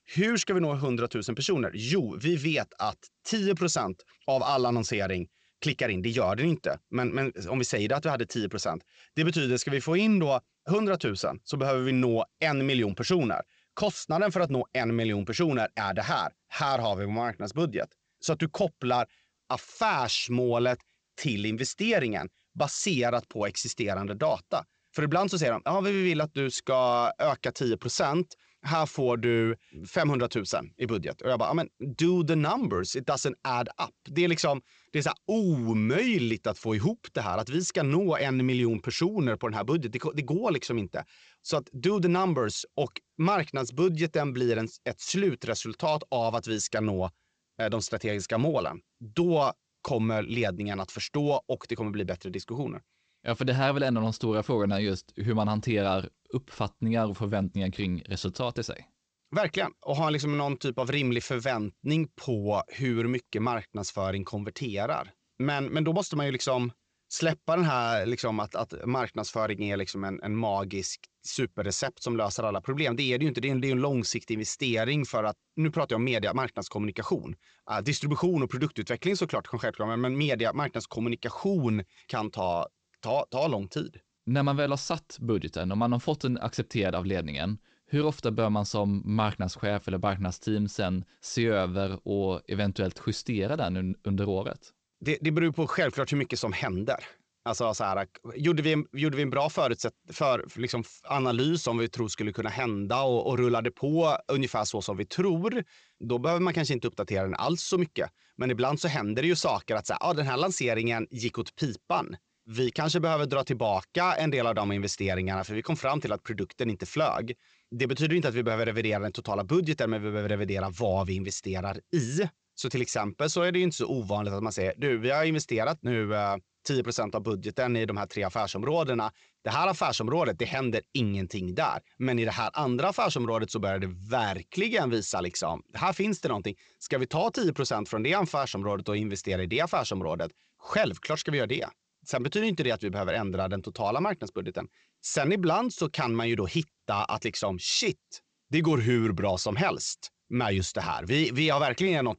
Hur ska vi nå 100 000 personer? Jo, vi vet att 10 procent av all annonsering klickar in. Det gör den inte. Men, men om vi säger det, att vi hade 10 procent. Det betyder att ska vi få in då 100 000 så behöver vi nå en miljon personer. Kostnaden för att nå en miljon personer är det här. Här har vi vår marknadsbudget. Så att du kopplar affärsmålet till investeringen baserat på existerande data. För ibland så säger de, ja, vi vill att du ska öka 10%. Här får du 500 000 i budget. Och jag bara, amen, do the numbers. It doesn't add up. Det är, liksom, det är så omöjligt att få ihop det här. Att vi ska nå en miljon personer på den här budgeten. Det, det går liksom inte. Så att do the numbers och marknadsbudgeten blir ett slutresultat av att vi ska nå de strategiska målen. Då kommer ledningen att förstå och det kommer bli bättre diskussioner. Ja, för det här är väl en av de stora frågorna just hur man hanterar uppfattningar och förväntningar kring resultat i sig. Verkligen, och ha liksom någon typ av rimlig förväntning på hur mycket marknadsföring konverterar. Men, men då måste man ju liksom släppa den här liksom att, att marknadsföring är liksom en, en magisk superrecept som löser alla problem. Det är det ju inte. Det är en, det är en långsiktig investering för att, nu pratar jag om media, marknadskommunikation. Uh, distribution och produktutveckling såklart, självklart, men media, marknadskommunikation kan ta, ta, ta lång tid. När man väl har satt budgeten och man har fått den accepterad av ledningen, hur ofta bör man som marknadschef eller marknadsteam se över och eventuellt justera den un- under året? Det, det beror på självklart hur mycket som händer. Alltså så här, gjorde, vi en, gjorde vi en bra förutsätt, för, för liksom analys som vi tror skulle kunna hända och, och rullade på ungefär så som vi tror, då behöver man kanske inte uppdatera den alls så mycket. Men ibland så händer det ju saker, att så här, ah, den här lanseringen gick åt pipan. Vi kanske behöver dra tillbaka en del av de investeringarna, för vi kom fram till att produkten inte flög. Det betyder inte att vi behöver revidera den totala budgeten, men vi behöver revidera vad vi investerar i. Så till exempel så är det ju inte så ovanligt att man säger, du, vi har investerat nu eh, 10 av budgeten i de här tre affärsområdena. Det här affärsområdet, det händer ingenting där. Men i det här andra affärsområdet så börjar det verkligen visa liksom, här finns det någonting. Ska vi ta 10 från det affärsområdet och investera i det affärsområdet? Självklart ska vi göra det. Sen betyder inte det att vi behöver ändra den totala marknadsbudgeten. Sen ibland så kan man ju då hitta att liksom, shit, det går hur bra som helst med just det här. Vi, vi har verkligen